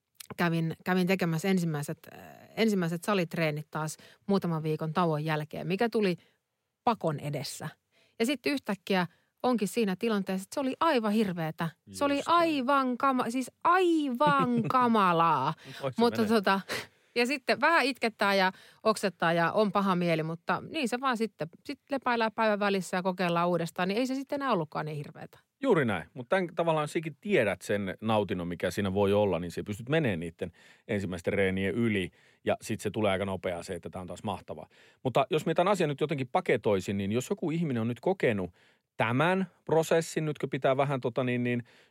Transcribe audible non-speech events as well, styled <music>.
Kävin, kävin, tekemässä ensimmäiset, ensimmäiset salitreenit taas muutaman viikon tauon jälkeen, mikä tuli pakon edessä. Ja sitten yhtäkkiä onkin siinä tilanteessa, että se oli aivan hirveetä. Se oli aivan, kama, siis aivan kamalaa. <tosikin> mutta se mutta tota, ja sitten vähän itkettää ja oksettaa ja on paha mieli, mutta niin se vaan sitten sit lepäilää päivän välissä ja kokeillaan uudestaan, niin ei se sitten enää ollutkaan niin hirveetä. Juuri näin, mutta tämän, tavallaan sinäkin tiedät sen nautinnon, mikä siinä voi olla, niin se pystyt menemään, niiden ensimmäisten reenien yli ja sitten se tulee aika nopeaa se, että tämä on taas mahtavaa. Mutta jos meidän tämän asian nyt jotenkin paketoisin, niin jos joku ihminen on nyt kokenut tämän prosessin, nytkö pitää vähän tota niin, niin,